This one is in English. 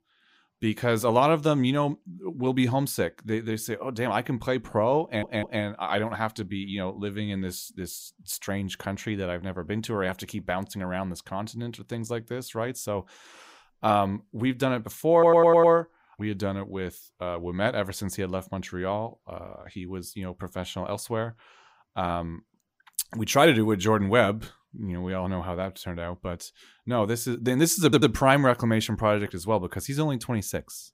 because a lot of them you know will be homesick they they say oh damn I can play pro and I don't have to be you know living in this this strange country that I've never been to or I have to keep bouncing around this continent or things like this right so um we've done it before we had done it with uh Wemet Ever since he had left Montreal uh, he was you know professional elsewhere um, we try to do it with Jordan Webb. You know, we all know how that turned out, but no, this is this is a prime reclamation project as well, because he's only 26.